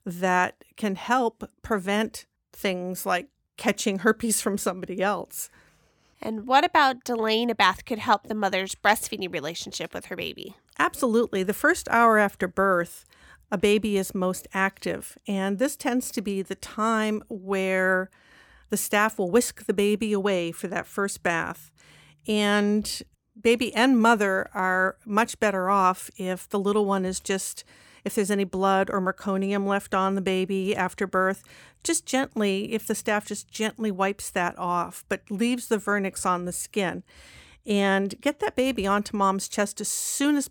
that can help prevent things like Catching herpes from somebody else. And what about delaying a bath could help the mother's breastfeeding relationship with her baby? Absolutely. The first hour after birth, a baby is most active. And this tends to be the time where the staff will whisk the baby away for that first bath. And baby and mother are much better off if the little one is just. If there's any blood or meconium left on the baby after birth, just gently, if the staff just gently wipes that off but leaves the vernix on the skin and get that baby onto mom's chest as soon as